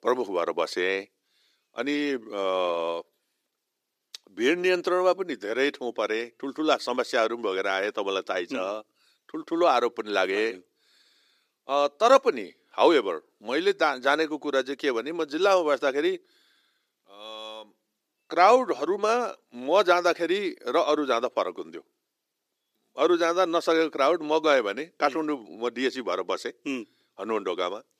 प्रमुख भएर बसेँ अनि भिड नियन्त्रणमा पनि धेरै ठाउँ परे ठुल्ठुला समस्याहरू पनि भोगेर आएँ तपाईँलाई थुल थाहै छ ठुल्ठुलो आरोप पनि लागेँ तर पनि हाउएभर मैले दा जानेको कुरा चाहिँ के भने म जिल्लामा बस्दाखेरि क्राउडहरूमा म जाँदाखेरि र अरू जाँदा फरक हुन्थ्यो अरू जाँदा नसकेको क्राउड म गएँ भने काठमाडौँ म डिएससी भएर बसेँ हनुमान ढोकामा